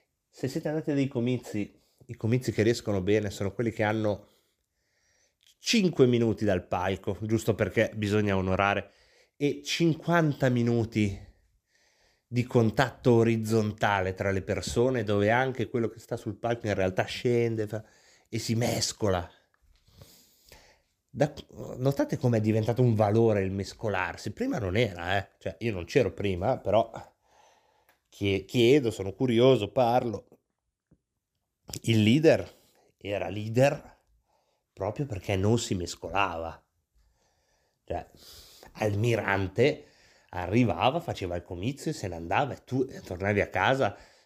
se siete andati dei comizi, i comizi che riescono bene sono quelli che hanno 5 minuti dal palco, giusto perché bisogna onorare e 50 minuti di contatto orizzontale tra le persone dove anche quello che sta sul palco in realtà scende e si mescola. Notate come è diventato un valore il mescolarsi, prima non era, eh. cioè io non c'ero prima, però chiedo, sono curioso, parlo. Il leader era leader proprio perché non si mescolava. Cioè, Almirante arrivava, faceva il comizio e se ne andava e tu e tornavi a casa,